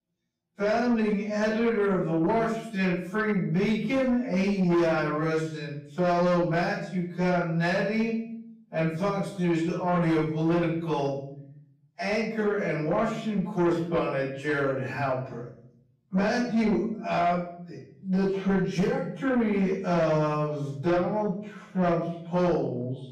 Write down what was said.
founding editor of the Washington Free Beacon, AEI resident fellow Matthew Continetti, and Fox News audio political anchor and Washington correspondent Jared Halpern. Matthew, uh, the trajectory of Donald Trump's polls